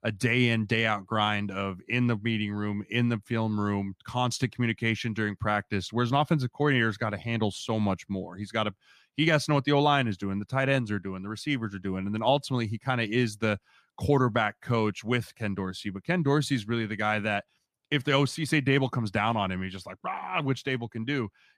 a day in, day out grind of in the meeting room, in the film room, constant communication during practice, whereas an offensive coordinator's got to handle so much more. He's got he to he gotta know what the O-line is doing, the tight ends are doing, the receivers are doing. And then ultimately he kind of is the quarterback coach with Ken Dorsey. But Ken Dorsey is really the guy that. If the OC say Dable comes down on him, he's just like, ah, which Dable can do.